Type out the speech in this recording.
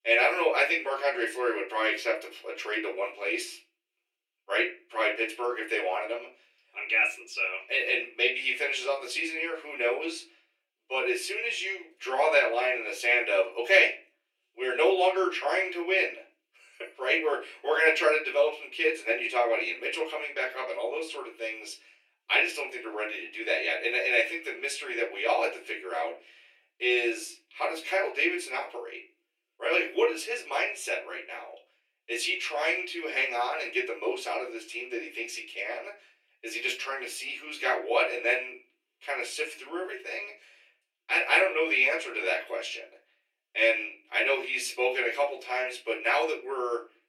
And I don't know, I think Marc-Andre Fleury would probably accept a, a trade to one place, right? Probably Pittsburgh if they wanted him. I'm guessing so. And, and maybe he finishes off the season here. Who knows? But as soon as you draw that line in the sand of, okay, we're no longer trying to win. Right? We're we're gonna try to develop some kids. And then you talk about Ian Mitchell coming back up and all those sort of things. I just don't think they're ready to do that yet. And and I think the mystery that we all have to figure out is how does Kyle Davidson operate, right? Like, what is his mindset right now? Is he trying to hang on and get the most out of this team that he thinks he can? Is he just trying to see who's got what and then kind of sift through everything? I, I don't know the answer to that question. And I know he's spoken a couple times, but now that we're,